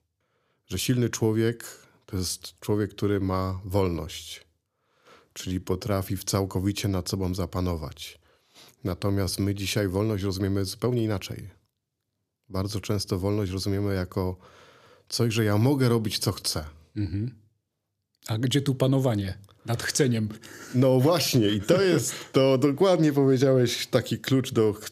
Że silny człowiek to jest człowiek, który ma wolność, czyli potrafi całkowicie nad sobą zapanować. Natomiast my dzisiaj wolność rozumiemy zupełnie inaczej. Bardzo często wolność rozumiemy jako coś, że ja mogę robić, co chcę. Mhm. A gdzie tu panowanie nad chceniem? No właśnie, i to jest, to dokładnie powiedziałeś, taki klucz do